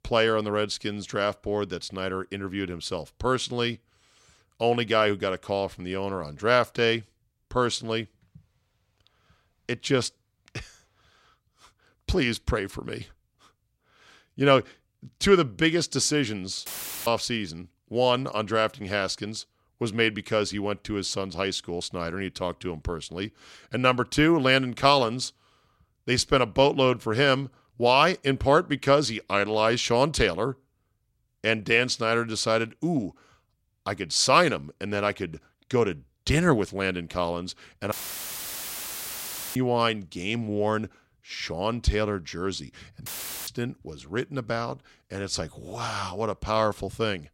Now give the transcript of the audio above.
Player on the Redskins draft board that Snyder interviewed himself personally. Only guy who got a call from the owner on draft day, personally. It just. Please pray for me. You know, two of the biggest decisions offseason one, on drafting Haskins, was made because he went to his son's high school, Snyder, and he talked to him personally. And number two, Landon Collins, they spent a boatload for him why in part because he idolized Sean Taylor and Dan Snyder decided, "Ooh, I could sign him and then I could go to dinner with Landon Collins and genuine game-worn Sean Taylor jersey." And instant was written about and it's like, "Wow, what a powerful thing."